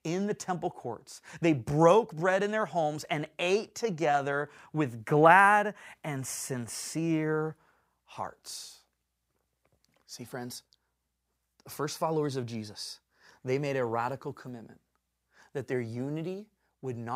in the temple courts. They broke bread in their homes and ate together with glad and sincere hearts. See friends, the first followers of Jesus, they made a radical commitment that their unity would